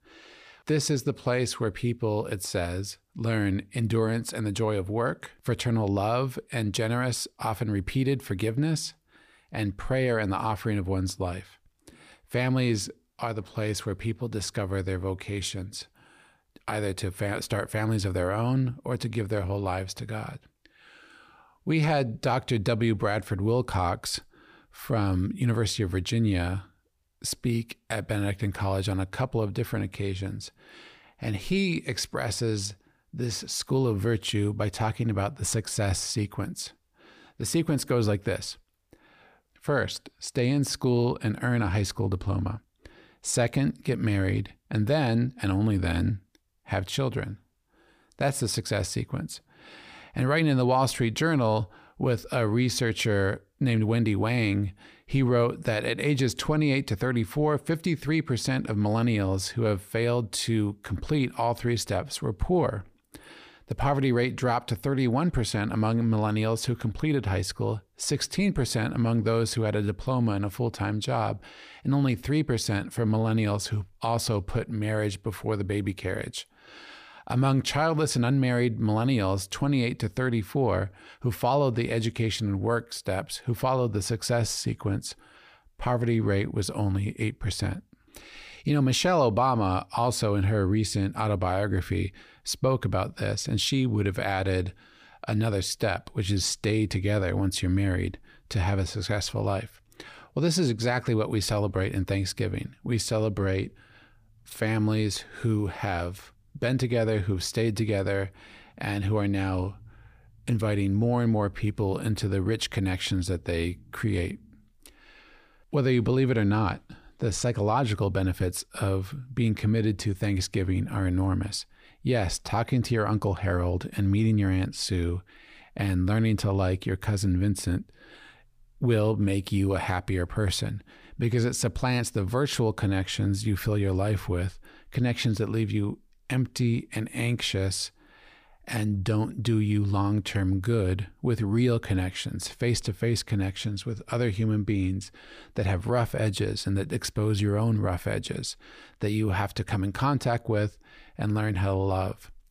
This is the place where people, it says, learn endurance and the joy of work, fraternal love, and generous, often repeated forgiveness and prayer and the offering of one's life. Families are the place where people discover their vocations, either to fa- start families of their own or to give their whole lives to God. We had Dr. W. Bradford Wilcox from University of Virginia speak at Benedictine College on a couple of different occasions, and he expresses this school of virtue by talking about the success sequence. The sequence goes like this: First, stay in school and earn a high school diploma. Second, get married, and then, and only then, have children. That's the success sequence. And writing in the Wall Street Journal with a researcher named Wendy Wang, he wrote that at ages 28 to 34, 53% of millennials who have failed to complete all three steps were poor. The poverty rate dropped to 31% among millennials who completed high school, 16% among those who had a diploma and a full-time job, and only 3% for millennials who also put marriage before the baby carriage. Among childless and unmarried millennials 28 to 34 who followed the education and work steps, who followed the success sequence, poverty rate was only 8%. You know, Michelle Obama also in her recent autobiography spoke about this, and she would have added another step, which is stay together once you're married to have a successful life. Well, this is exactly what we celebrate in Thanksgiving. We celebrate families who have been together, who've stayed together, and who are now inviting more and more people into the rich connections that they create. Whether you believe it or not, the psychological benefits of being committed to Thanksgiving are enormous. Yes, talking to your Uncle Harold and meeting your Aunt Sue and learning to like your cousin Vincent will make you a happier person because it supplants the virtual connections you fill your life with, connections that leave you empty and anxious. And don't do you long term good with real connections, face to face connections with other human beings that have rough edges and that expose your own rough edges that you have to come in contact with and learn how to love.